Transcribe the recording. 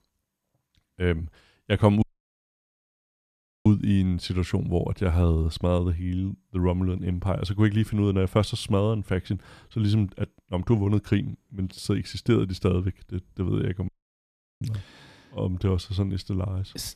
jeg kom ud i en situation, hvor at jeg havde smadret hele The Romulan Empire, og så kunne jeg ikke lige finde ud af, når jeg først har smadret en faction, så ligesom, at om du har vundet krigen, men så eksisterede de stadigvæk. Det, det ved jeg ikke om. At om det også er sådan i Stellaris.